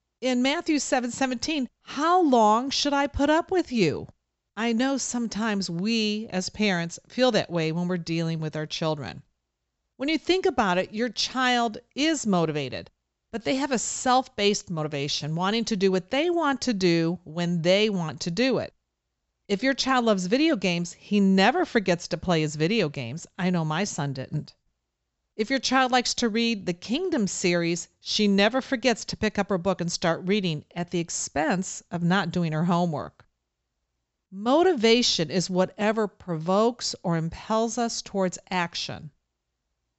in Matthew seven, seventeen, how long should I put up with you? I know sometimes we as parents feel that way when we're dealing with our children. When you think about it, your child is motivated, but they have a self based motivation, wanting to do what they want to do when they want to do it. If your child loves video games, he never forgets to play his video games. I know my son didn't. If your child likes to read the Kingdom series, she never forgets to pick up her book and start reading at the expense of not doing her homework. Motivation is whatever provokes or impels us towards action.